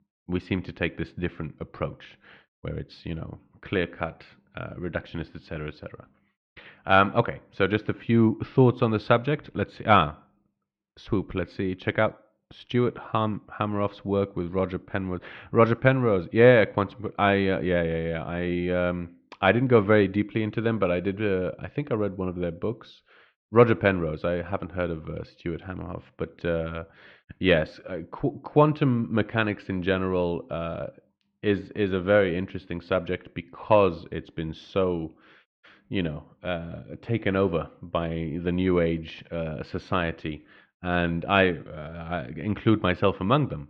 we seem to take this different approach, where it's you know clear-cut uh, reductionist, etc., cetera, etc. Cetera. Um, okay, so just a few thoughts on the subject. Let's see. Ah, swoop. Let's see. Check out Stuart Ham- Hameroff's work with Roger Penrose. Roger Penrose. Yeah, quantum. I. Uh, yeah, yeah, yeah. I. Um, I didn't go very deeply into them, but I did. Uh, I think I read one of their books, Roger Penrose. I haven't heard of uh, Stuart Hammerhoff, but uh, yes, uh, qu- quantum mechanics in general uh, is is a very interesting subject because it's been so, you know, uh, taken over by the new age uh, society, and I, uh, I include myself among them.